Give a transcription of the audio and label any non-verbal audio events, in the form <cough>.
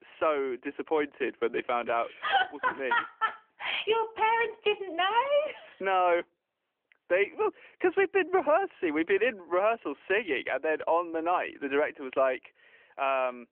so disappointed when they found out <laughs> it wasn't me. Your parents didn't know? No. They well, because we've been rehearsing. We've been in rehearsal singing, and then on the night, the director was like, um,